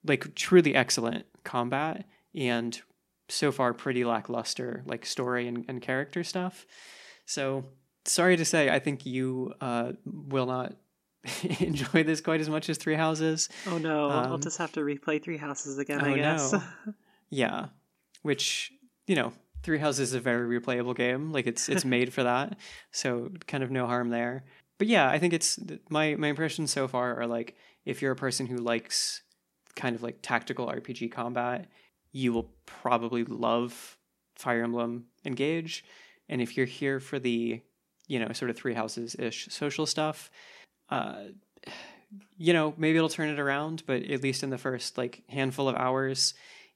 like, truly excellent combat and so far pretty lackluster, like, story and, and character stuff. So, sorry to say, I think you uh, will not enjoy this quite as much as Three Houses. Oh, no, um, I'll just have to replay Three Houses again, oh, I guess. No. yeah, which, you know, Three Houses is a very replayable game. Like, it's it's made for that, so kind of no harm there. But, yeah, I think it's... My, my impressions so far are, like, if you're a person who likes kind of like tactical RPG combat, you will probably love Fire Emblem Engage. And if you're here for the, you know, sort of three houses ish social stuff, uh you know, maybe it'll turn it around, but at least in the first like handful of hours,